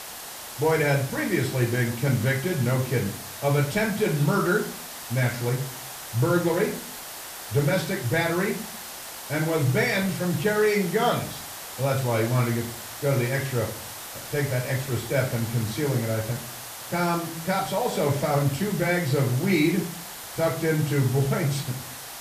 Boyd had previously been convicted, no kidding, of attempted murder, naturally, burglary, domestic battery, and was banned from carrying guns. Well, that's why he wanted to get, go to the extra, take that extra step in concealing it, I think. Com, cops also found two bags of weed tucked into Boyd's